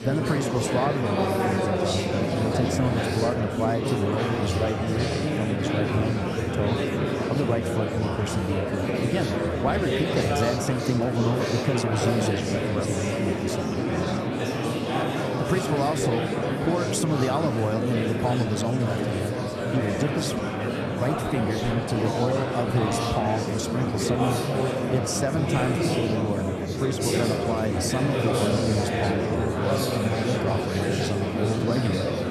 Then the priest will slaughter the lamb for the guilt offering. He will take some of its blood and apply it to the lobe of his right ear, to the thumb of his right hand, and the big toe of the right foot in the person being purified. Again, why repeat that exact same thing over and over? Because it was used as reference. a reference. They were looking up the subject matter. The priest will also pour some of the olive oil into the palm of his own left hand. He will dip his right finger into the oil of his palm and sprinkle some of it seven times before the Lord. The priest will then apply some of the oil in his palm over the blood from the guilt offering that is on the lobe of the right ear,